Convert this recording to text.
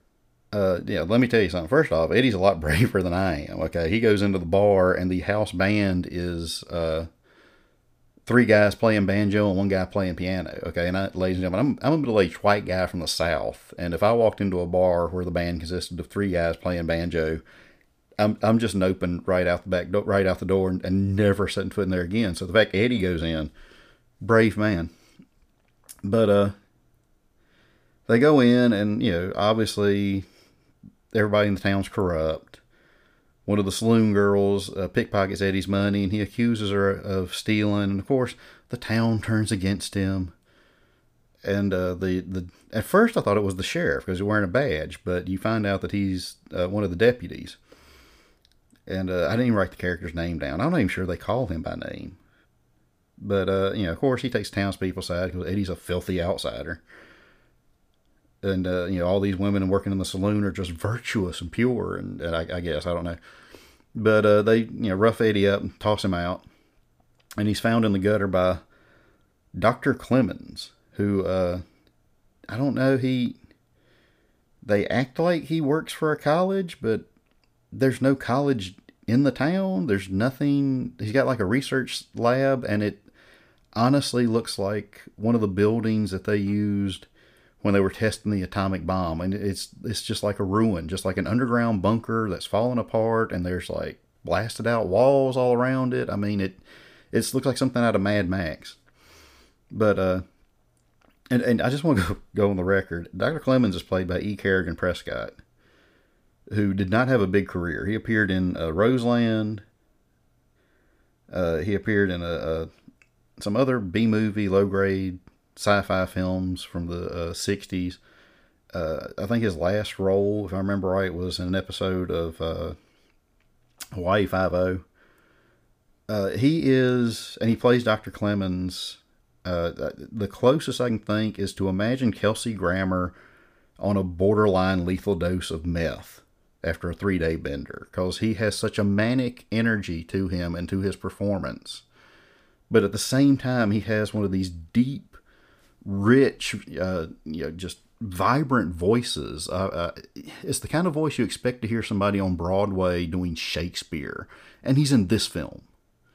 Uh, yeah, let me tell you something. First off, Eddie's a lot braver than I am. Okay, he goes into the bar and the house band is uh, three guys playing banjo and one guy playing piano. Okay, and I, ladies and gentlemen, I'm, I'm a middle-aged white guy from the South, and if I walked into a bar where the band consisted of three guys playing banjo, I'm I'm just noping right out the back, right out the door, and, and never setting foot in there again. So the fact that Eddie goes in, brave man. But uh they go in, and you know, obviously. Everybody in the town's corrupt. One of the saloon girls uh, pickpockets Eddie's money and he accuses her of stealing. And of course, the town turns against him. And uh, the, the at first, I thought it was the sheriff because he's wearing a badge, but you find out that he's uh, one of the deputies. And uh, I didn't even write the character's name down. I'm not even sure they call him by name. But, uh, you know, of course, he takes townspeople's side because Eddie's a filthy outsider. And uh, you know all these women working in the saloon are just virtuous and pure, and, and I, I guess I don't know, but uh, they you know rough Eddie up and toss him out, and he's found in the gutter by Doctor Clemens, who uh, I don't know he. They act like he works for a college, but there's no college in the town. There's nothing. He's got like a research lab, and it honestly looks like one of the buildings that they used. When they were testing the atomic bomb and it's it's just like a ruin just like an underground bunker that's fallen apart and there's like blasted out walls all around it I mean it looks like something out of Mad Max but uh and, and I just want to go, go on the record dr. Clemens is played by e Kerrigan Prescott who did not have a big career he appeared in uh, Roseland uh, he appeared in a, a some other b-movie low-grade Sci fi films from the uh, 60s. Uh, I think his last role, if I remember right, was in an episode of uh, Hawaii 5 0. Uh, he is, and he plays Dr. Clemens. Uh, the closest I can think is to imagine Kelsey Grammer on a borderline lethal dose of meth after a three day bender because he has such a manic energy to him and to his performance. But at the same time, he has one of these deep, rich uh, you know just vibrant voices. Uh, uh, it's the kind of voice you expect to hear somebody on Broadway doing Shakespeare and he's in this film